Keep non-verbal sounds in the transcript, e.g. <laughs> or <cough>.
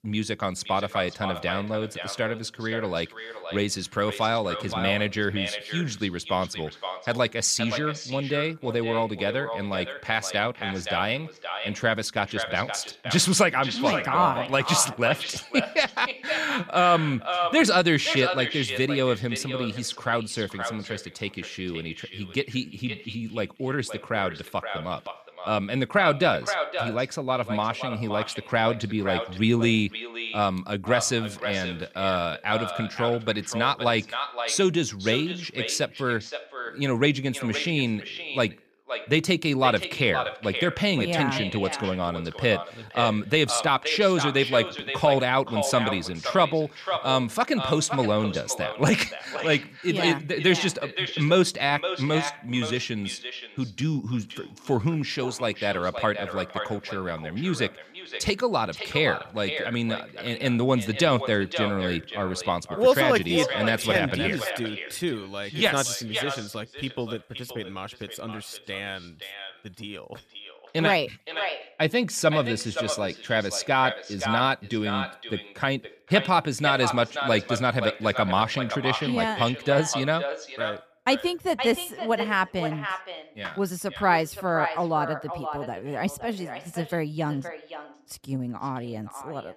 music on Spotify a ton of downloads at the start of his career to like raise his profile. Like his manager, who's hugely responsible, had like a seizure one day while they were all together and like passed out and was dying. And Travis Scott just bounced, just was like, "I'm oh fucking my god," gone. like just left. <laughs> yeah. Um, there's other shit. Like, there's video of him. Somebody he's crowd surfing. Someone tries to take his shoe, and he he get, he he he like orders the crowd to fuck them up, um, and the crowd does. He likes a lot of moshing. He likes the crowd to be like really um, aggressive and uh, out of control. But it's not like so does rage, except for you know Rage Against the Machine, like. They take a lot of care, like they're paying attention yeah. to what's going on in the pit. Um, they have stopped shows, or they've like called out when somebody's in trouble. Um, fucking post Malone does that. Like, like it, yeah. it, there's just a, most act, most musicians who do who for, for whom shows like that are a part of like the culture around their music take a lot of care. Like, I mean, and, and the ones that don't, they're generally are responsible well, for tragedies. Like a- and that's what happened here. do too. Like, it's yes. not just the musicians. Like, people that participate in mosh pits understand the deal. And right. I, I think some of this is just like, Travis Scott is not doing the kind, hip hop is not as much, like, does not have a, like a moshing tradition yeah. like punk does, you know? Right. I think that this, what happened yeah. was a surprise for a lot of the people that were there. Especially, this is a very young Skewing audience, a lot of